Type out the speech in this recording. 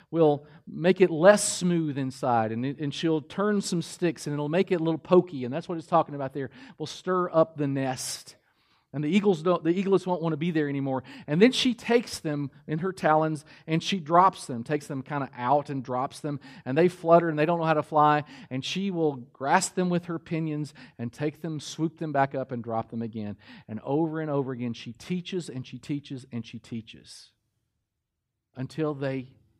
will make it less smooth inside and, it, and she'll turn some sticks and it'll make it a little pokey and that's what it's talking about there will stir up the nest and the eagles, don't, the eaglets won't want to be there anymore. And then she takes them in her talons and she drops them, takes them kind of out and drops them, and they flutter and they don't know how to fly. And she will grasp them with her pinions and take them, swoop them back up and drop them again, and over and over again she teaches and she teaches and she teaches until they